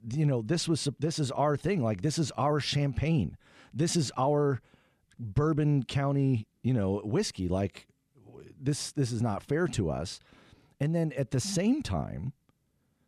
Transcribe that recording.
you know, this was this is our thing. Like, this is our champagne. This is our bourbon county, you know, whiskey like this this is not fair to us and then at the same time